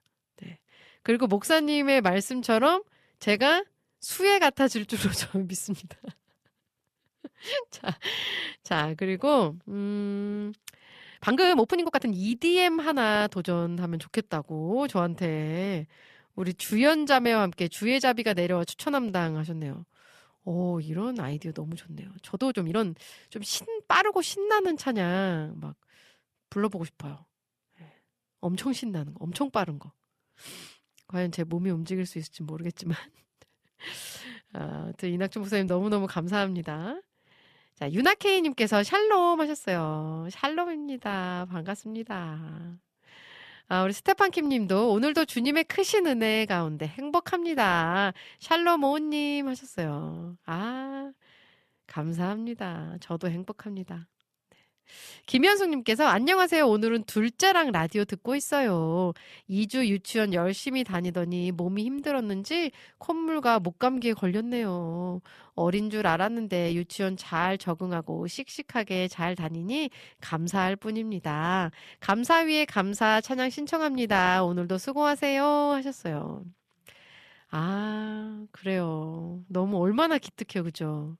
네. 그리고 목사님의 말씀처럼 제가 수혜 같아질 줄로 저는 믿습니다. 자, 자, 그리고, 음, 방금 오프닝곡 같은 EDM 하나 도전하면 좋겠다고 저한테 우리 주연자매와 함께 주예자비가 내려와 추천 함당하셨네요 오, 이런 아이디어 너무 좋네요. 저도 좀 이런 좀 신, 빠르고 신나는 찬양 막 불러보고 싶어요. 엄청 신나는 거, 엄청 빠른 거. 과연 제 몸이 움직일 수 있을지 모르겠지만. 아, 이낙준 부사님 너무너무 감사합니다. 자, 유나케이님께서 샬롬 하셨어요. 샬롬입니다. 반갑습니다. 아, 우리 스테판킴님도 오늘도 주님의 크신 은혜 가운데 행복합니다. 샬롬오님 하셨어요. 아, 감사합니다. 저도 행복합니다. 김현숙님께서, 안녕하세요. 오늘은 둘째랑 라디오 듣고 있어요. 2주 유치원 열심히 다니더니 몸이 힘들었는지 콧물과 목 감기에 걸렸네요. 어린 줄 알았는데 유치원 잘 적응하고 씩씩하게 잘 다니니 감사할 뿐입니다. 감사위에 감사 찬양 신청합니다. 오늘도 수고하세요. 하셨어요. 아, 그래요. 너무 얼마나 기특해요, 그죠?